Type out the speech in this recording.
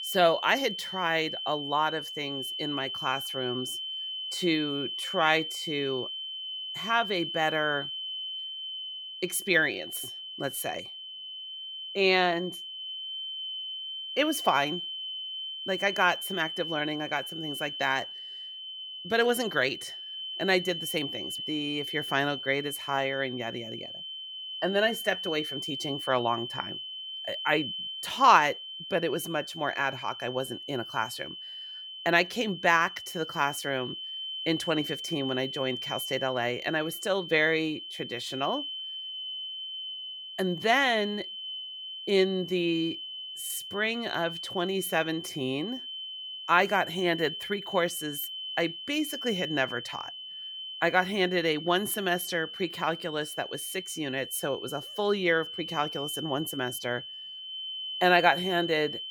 So, I had tried a lot of things in my classrooms to try to have a better experience, let's say. And it was fine. Like, I got some active learning, I got some things like that, but it wasn't great. And I did the same things the if your final grade is higher, and yada, yada, yada. And then I stepped away from teaching for a long time. I, I taught. But it was much more ad hoc. I wasn't in a classroom. And I came back to the classroom in 2015 when I joined Cal State LA, and I was still very traditional. And then in the spring of 2017, I got handed three courses I basically had never taught. I got handed a one semester pre calculus that was six units. So it was a full year of pre calculus in one semester. And I got handed